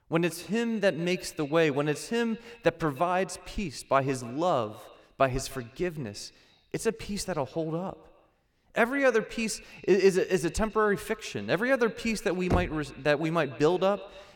when it's Him that makes the way, when it's Him that provides peace by His love, by His forgiveness, it's a peace that'll hold up. Every other piece is a temporary fiction. Every other piece that we might that we might build up